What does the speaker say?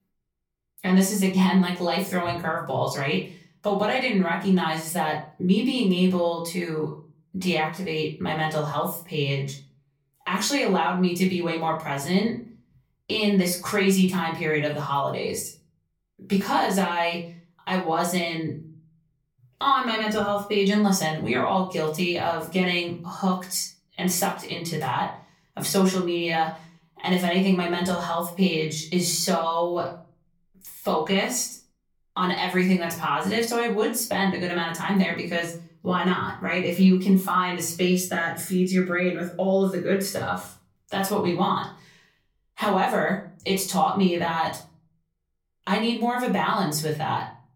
And this is again like life throwing curveballs, right? But what I didn't recognize is that me being able to deactivate my mental health page actually allowed me to be way more present in this crazy time period of the holidays because i i wasn't on my mental health page and listen we are all guilty of getting hooked and sucked into that of social media and if anything my mental health page is so focused on everything that's positive so i would spend a good amount of time there because why not right if you can find a space that feeds your brain with all of the good stuff that's what we want however it's taught me that I need more of a balance with that.